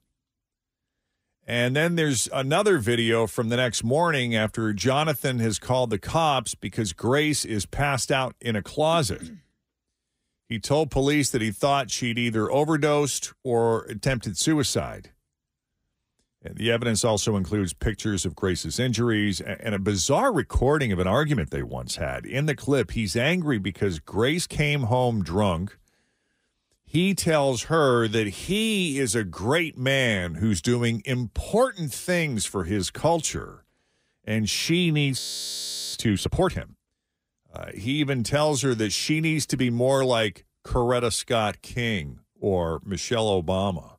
And then there's another video from the next morning after Jonathan has called the cops because Grace is passed out in a closet. He told police that he thought she'd either overdosed or attempted suicide. The evidence also includes pictures of Grace's injuries and a bizarre recording of an argument they once had. In the clip, he's angry because Grace came home drunk. He tells her that he is a great man who's doing important things for his culture and she needs to support him. Uh, he even tells her that she needs to be more like Coretta Scott King or Michelle Obama.